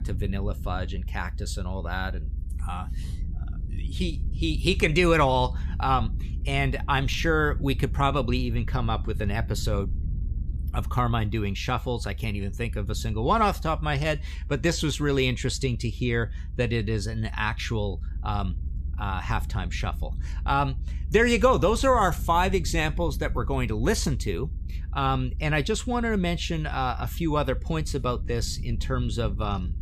to vanilla fudge and cactus and all that and uh he, he he can do it all um and i'm sure we could probably even come up with an episode of carmine doing shuffles i can't even think of a single one off the top of my head but this was really interesting to hear that it is an actual um, uh, halftime shuffle um there you go those are our five examples that we're going to listen to um and i just wanted to mention uh, a few other points about this in terms of um,